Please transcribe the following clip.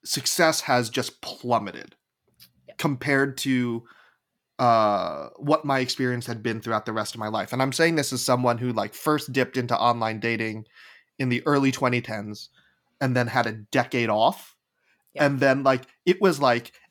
success has just plummeted yeah. compared to uh, what my experience had been throughout the rest of my life and i'm saying this as someone who like first dipped into online dating in the early 2010s and then had a decade off and then like it was like